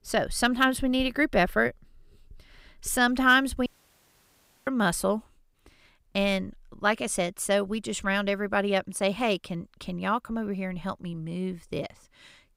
So sometimes we need a group effort. Sometimes we extra muscle. And like I said, so we just round everybody up and say, hey, can can y'all come over here and help me move this?